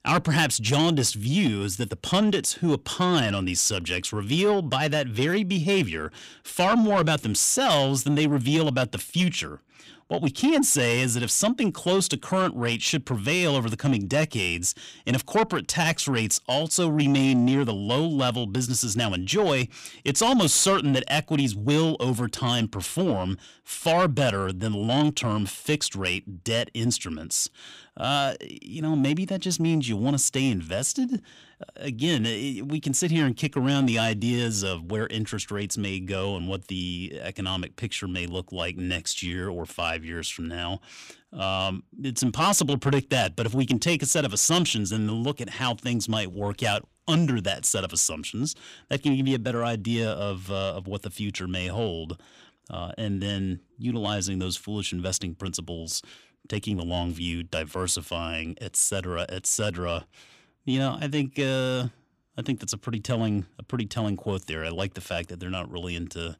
Our perhaps jaundiced view is that the pundits who opine on these subjects reveal by that very behavior far more about themselves than they reveal about the future. What we can say is that if something close to current rates should prevail over the coming decades, and if corporate tax rates also remain near the low level businesses now enjoy, it's almost certain that equities will over time perform far better than long term fixed rate debt instruments. Uh, you know, maybe that just means you want to stay invested? Again, we can sit here and kick around the ideas of where interest rates may go and what the economic picture may look like next year or five years from now. Um, it's impossible to predict that, but if we can take a set of assumptions and look at how things might work out under that set of assumptions, that can give you a better idea of uh, of what the future may hold. Uh, and then utilizing those foolish investing principles, taking the long view, diversifying, etc., cetera, etc. Cetera, you know, I think, uh, I think that's a pretty, telling, a pretty telling quote there. I like the fact that they're not really into